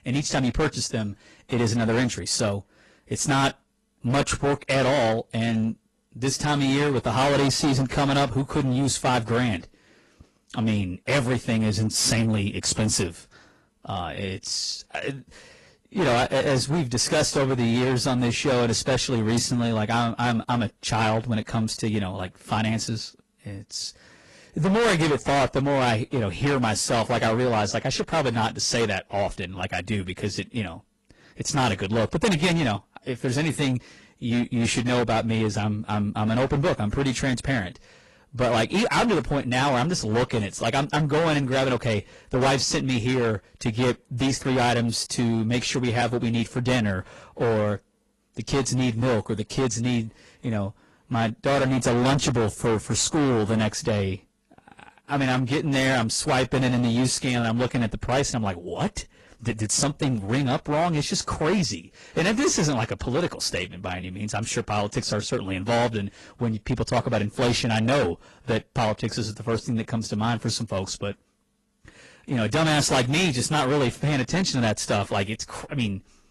and each time you purchase them, it is another entry. So it's not much work at all. And this time of year, with the holiday season coming up, who couldn't use five grand? I mean, everything is insanely expensive. Uh, it's. It, you know I, as we've discussed over the years on this show and especially recently like i I'm, I'm i'm a child when it comes to you know like finances it's the more i give it thought the more i you know hear myself like i realize like i should probably not to say that often like i do because it you know it's not a good look but then again you know if there's anything you you should know about me is i'm i'm i'm an open book i'm pretty transparent but, like, I'm to the point now where I'm just looking. It's like I'm, I'm going and grabbing. Okay, the wife sent me here to get these three items to make sure we have what we need for dinner, or the kids need milk, or the kids need, you know, my daughter needs a Lunchable for, for school the next day. I mean, I'm getting there, I'm swiping it in the use scan, and I'm looking at the price, and I'm like, what? Did, did something ring up wrong? It's just crazy, and this isn't like a political statement by any means. I'm sure politics are certainly involved, and when people talk about inflation, I know that politics is the first thing that comes to mind for some folks. But you know, a dumbass like me, just not really paying attention to that stuff. Like it's, I mean,